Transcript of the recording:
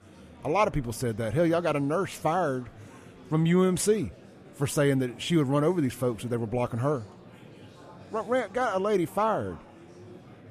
A lot of people said that. Hell, y'all got a nurse fired from UMC for saying that she would run over these folks if they were blocking her got a lady fired